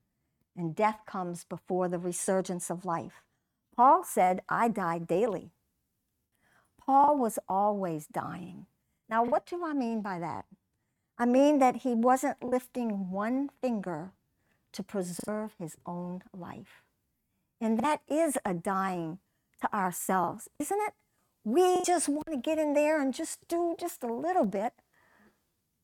And death comes before the resurgence of life. Paul said, I die daily. Paul was always dying. Now, what do I mean by that? I mean that he wasn't lifting one finger to preserve his own life. And that is a dying to ourselves, isn't it? We just want to get in there and just do just a little bit.